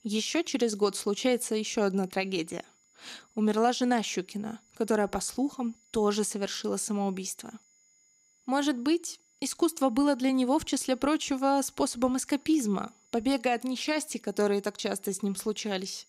Еще через год случается еще одна трагедия. Умерла жена Щукина, которая, по слухам, тоже совершила самоубийство. Может быть, искусство было для него, в числе прочего, способом эскапизма, побега от несчастья, которые так часто с ним